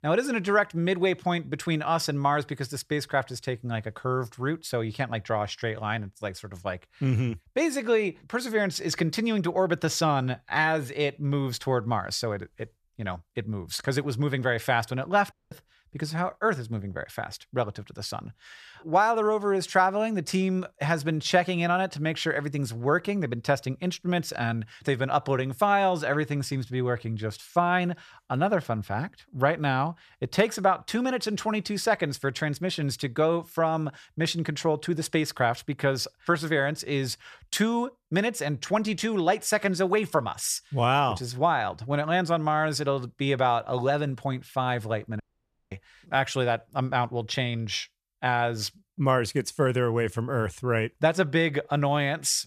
now it isn't a direct midway point between us and mars because the spacecraft is taking like a curved route so you can't like draw a straight line it's like sort of like mm-hmm. basically perseverance is continuing to orbit the sun as it moves toward mars so it it you know it moves cuz it was moving very fast when it left earth because of how Earth is moving very fast relative to the sun. While the rover is traveling, the team has been checking in on it to make sure everything's working. They've been testing instruments and they've been uploading files. Everything seems to be working just fine. Another fun fact right now, it takes about two minutes and 22 seconds for transmissions to go from mission control to the spacecraft because Perseverance is two minutes and 22 light seconds away from us. Wow. Which is wild. When it lands on Mars, it'll be about 11.5 light minutes actually that amount will change as mars gets further away from earth right that's a big annoyance